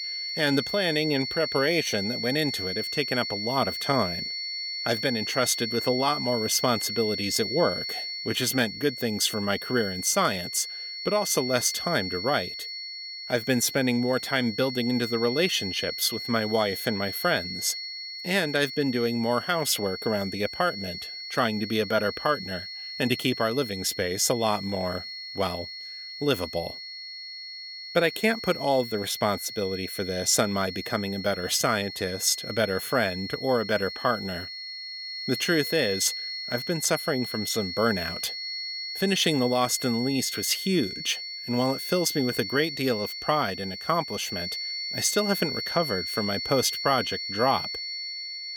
and the planning and preparation that went into it have taken up a lot of time. I've been entrusted with a lot more responsibilities at work, which has meant good things for my career in science, but also less time to write. I've been spending more time building into the relationships with my wife and my friends. And I've been doing more housework around the apartment, trying to be a better partner and to keep our living space a lot more, well, livable. But I can't put all of the responsibility for this on my becoming a better scientist, a better friend, or a better partner. The truth is, I've been suffering from some burnout. Finishing The Lost and the Least was huge, and while it fills me with a great deal of pride and accomplishment, I still haven't recovered from my post-project drop.